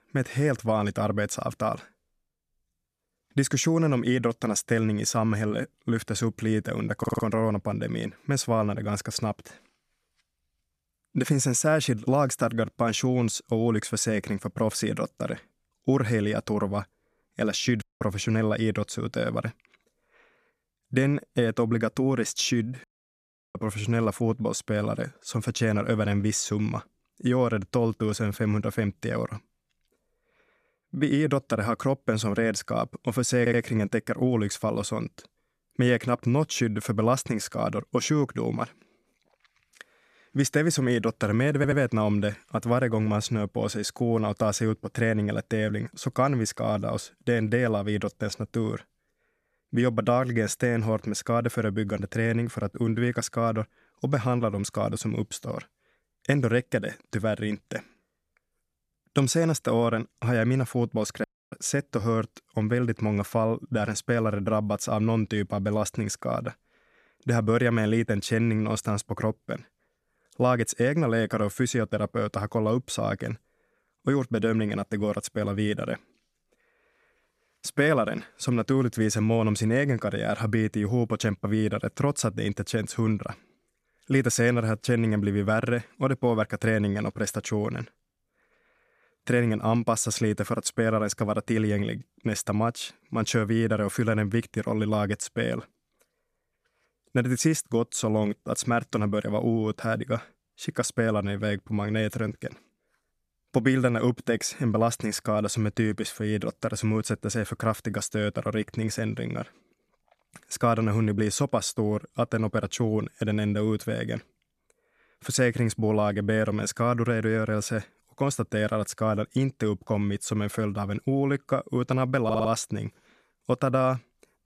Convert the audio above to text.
med ett helt vanligt arbetsavtal Diskussionen om idrottarnas ställning i samhället lyftes upp lite under coronapandemin, men svalnade ganska snabbt. Det finns en särskild lagstadgad pensions och olycksförsäkring för proffsidrottare, orhelia Turva, eller skydd professionella idrottsutövare. Den är ett obligatoriskt skydd exempel professionella fotbollsspelare som förtjänar över en viss summa. I år är det 12 550 euro. Vi idrottare har kroppen som redskap och försäkringen täcker olycksfall och sånt, men ger knappt något skydd för belastningsskador och sjukdomar. Visst är vi som idrottare medvetna om det, att varje gång man snör på sig i skorna och tar sig ut på träning eller tävling så kan vi skada oss. Det är en del av idrottens natur. Vi jobbar dagligen stenhårt med skadeförebyggande träning för att undvika skador och behandla de skador som uppstår. Ändå räcker det tyvärr inte. De senaste åren har jag i mina fotbollskretsar sett och hört om väldigt många fall där en spelare drabbats av någon typ av belastningsskada. Det har börjat med en liten känning någonstans på kroppen. Lagets egna läkare och fysioterapeuter har kollat upp saken och gjort bedömningen att det går att spela vidare. Spelaren, som naturligtvis är mån om sin egen karriär, har bitit ihop och kämpat vidare trots att det inte känns hundra. Lite senare har känningen blivit värre och det påverkar träningen och prestationen. Träningen anpassas lite för att spelaren ska vara tillgänglig nästa match. Man kör vidare och fyller en viktig roll i lagets spel. När det till sist gått så långt att smärtorna börjar vara outhärdliga skickas spelarna iväg på magnetröntgen. På bilderna upptäcks en belastningsskada som är typisk för idrottare som utsätter sig för kraftiga stötar och riktningsändringar. Skadan har hunnit bli så pass stor att en operation är den enda utvägen. Försäkringsbolaget ber om en skadoredogörelse och konstaterar att skadan inte uppkommit som en följd av en olycka utan av belastning, och ta